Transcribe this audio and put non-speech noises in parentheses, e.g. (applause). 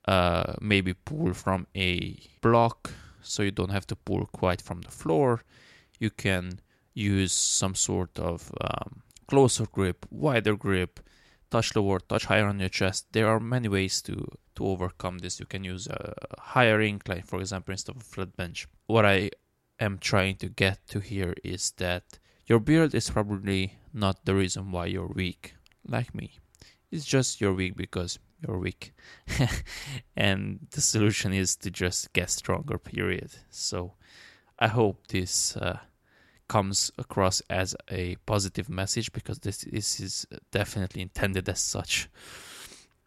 uh, maybe pull from a block so you don't have to pull quite from the floor, you can use some sort of um, closer grip, wider grip touch lower, touch higher on your chest. There are many ways to, to overcome this. You can use a higher incline, for example, instead of a flat bench. What I am trying to get to here is that your beard is probably not the reason why you're weak, like me. It's just you're weak because you're weak. (laughs) and the solution is to just get stronger, period. So I hope this... Uh, Comes across as a positive message because this, this is definitely intended as such.